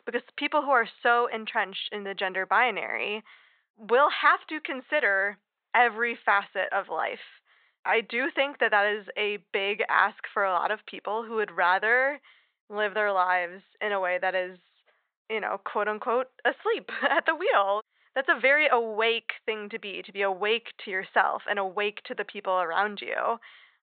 because people who are so entrenched in the gender binary will have to consider every facet of life. I do think that that is a big ask for a lot of people who would rather live their lives in a way that is, you know, quote unquote, asleep at the wheel. That's a very awake thing to be, to be awake to yourself and awake to the people around you.